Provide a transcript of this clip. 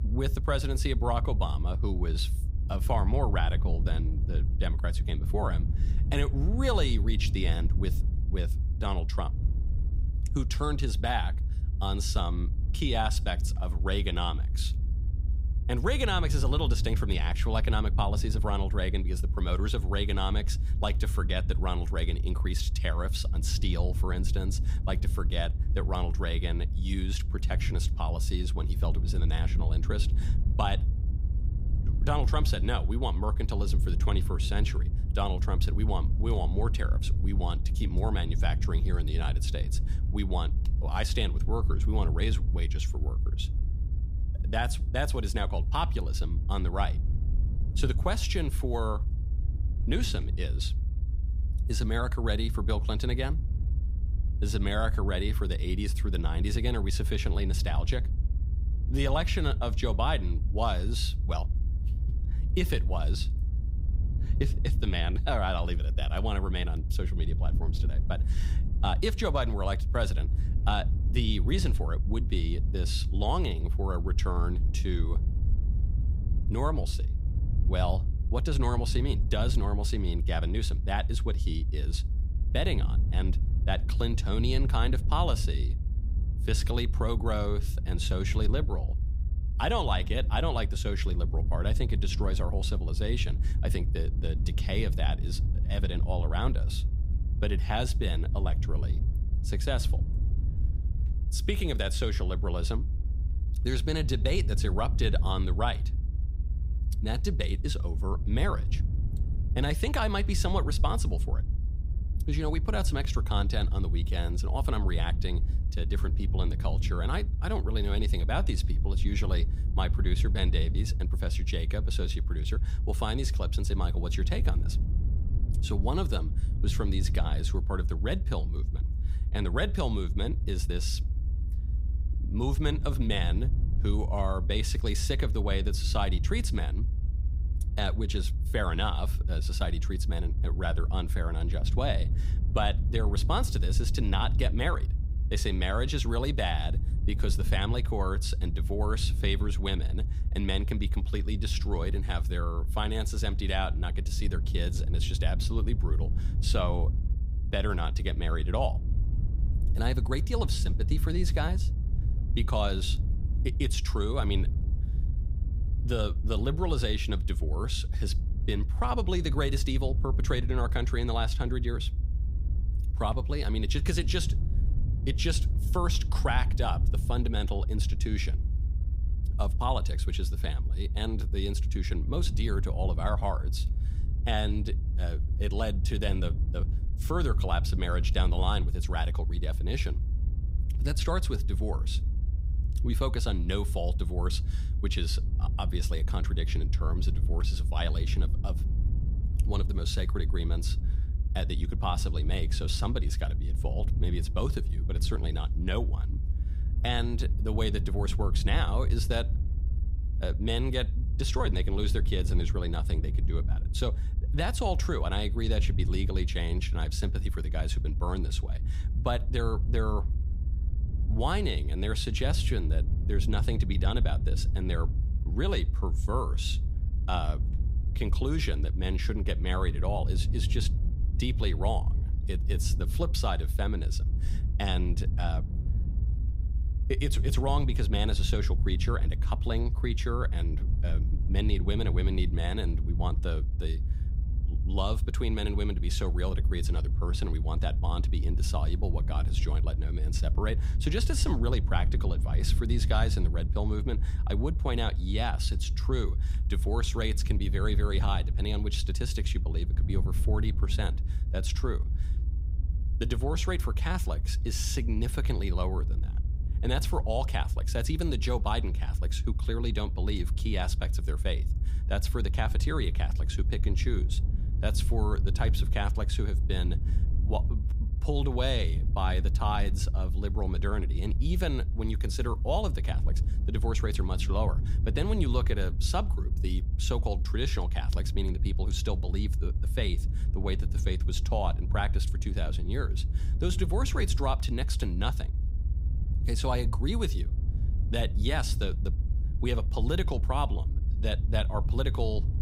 with the presidency of Barack Obama, who was a far more radical than the Democrats who came before him. And it really reached the end with, with Donald Trump who turned his back on some key aspects of reaganomics and reaganomics is a little distinct from the actual economic policies of ronald reagan because the promoters of reaganomics like to forget that ronald reagan increased tariffs on steel for instance like to forget that ronald reagan used protectionist policies when he felt it was in the national interest but Donald Trump said, no, we want mercantilism for the 21st century. Donald Trump said, we want we want more tariffs. We want to keep more manufacturing here in the United States. We want I stand with workers. We want to raise wages for workers. That's that's what is now called populism on the right. So the question for Newsom is, is America ready for Bill Clinton again? Is America ready for the 80s through the 90s again? Are we sufficiently nostalgic? The election of Joe Biden was, well, if it was if if the man all right i'll leave it at that i want to remain on social media platforms today but uh, if joe biden were elected president uh, the reason for it would be this longing for a return to normalcy well what does normalcy mean does normalcy mean gavin newsom that is what he is betting on and that clintonian kind of policy fiscally pro-growth and socially liberal I don't like it. I don't like the socially liberal part. I think it destroys our whole civilization. I think that the decay of that is evident all around us, but it has been electorally successful. Speaking of that social liberalism, there's been a debate that's erupted on the right. And that debate is over marriage. And I think I might be somewhat responsible for it. Because, you know, we put out some extra content on the weekends, and often I'm reacting to different people in the culture. And I, I don't really know anything about these people. It's usually my producer, Ben Davies, and Professor Jacob, associate producer, will find these clips and say, Michael, what's your take on this? So one of them was from these guys who are part of the red pill movement. And the red pill movement is this movement of men who are basically sick of the way that society treats men. Uh, which is fair enough. Uh, society treats men in a rather unfair and unjust way. But their response to this is to not get married. They say marriage is really bad because the family courts and divorce favors women, and men can be completely destroyed and have their finances emptied out and not get to see their kids. And it's just absolutely brutal. So, better not to get married at all. And I have a great deal of sympathy for these guys because it's true. I mean, the, the liberalization of divorce has been probably the greatest evil perpetrated in our country in the last hundred years. Probably. I mean, it just, because it just, it just first cracked up the fundamental institution of politics, which is the family, and the institution most dear to all of our hearts. And uh, it led to then the, the further collapse of marriage down the line with its radical redefinition. But that starts with divorce we focus on no-fault divorce, which is obviously a contradiction in terms. a divorce is a violation of, of one of the most sacred agreements uh, that you could possibly make. so somebody's got to be at fault. maybe it's both of you, but it's certainly not no one. and the way that divorce works now is that uh, men get destroyed and they can lose their kids, and there's really nothing they could do about it. so that's all true, and i agree that should be legally changed, and i have sympathy for the guys who have been burned this way. but they're. There Whining and their suggestion that there's nothing to be done about this, and their really perverse uh, conclusion that men shouldn't get married at all is is just deeply wrong. It's the flip side of feminism, and uh, it's it's wrong because man is a social creature and a coupling creature, and uh, men need women and women need men, and we want the the love between men and women to be so real that it creates another person and we want that bond to be indissoluble, what God has joined, let no man separate. So just as some really practical advice for these guys in the red pill movement, I would point out, yes, it's true. Divorce rates can be very, very high. Depending on which statistics you believe, it could be over 40%. That's true. The divorce rate for Catholics is significantly lower than that. And that's for all Catholics. That's even the Joe Biden Catholics who clearly don't believe key aspects of their faith. That's for the cafeteria Catholics who pick and choose that's for the types of catholics who have been pulled away by the tides of liberal modernity and even when you consider all of the catholics the divorce rates are much lower but then when you look at a subgroup the so-called traditional catholics meaning the people who still believe the, the faith the way that the faith was taught and practiced for 2000 years those divorce rates drop to next to nothing okay so i agree with you that yes the, the we have a political problem that, that our political